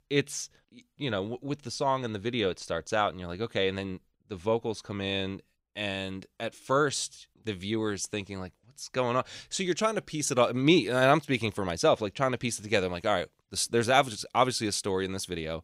it's you know with the song and the video, it starts out and you're like, okay, and then the vocals come in. And at first, the viewers thinking, like, what's going on? So you're trying to piece it all. Me, and I'm speaking for myself, like trying to piece it together. I'm like, all right, this, there's obviously a story in this video.